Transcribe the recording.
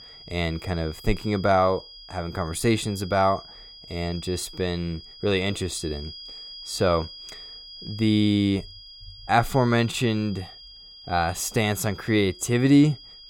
and kind of thinking about, having conversations about, and just been really interested in. So, the aforementioned uh, stance on creativity.